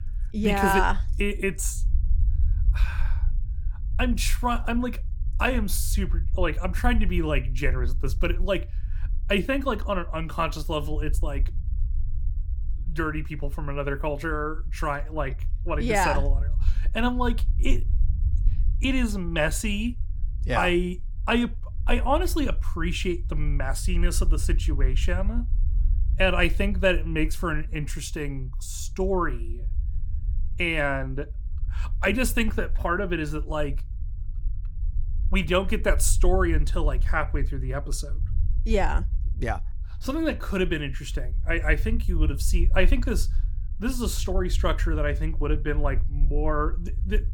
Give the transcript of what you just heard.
Yeah. Because it, it, it's... I'm trying, I'm like, I am super, like, I'm trying to be, like, generous with this, but, it, like, I think, like, on an unconscious level, it's like dirty people from another culture try like wanting yeah. to settle on it. And I'm like it it is messy. Yeah. I I I honestly appreciate the messiness of the situation and I think that it makes for an interesting story and I just think that part of it is that like we don't get that story until like halfway through the episode. Yeah. Yeah something that could have been interesting I, I think you would have seen i think this this is a story structure that i think would have been like more th-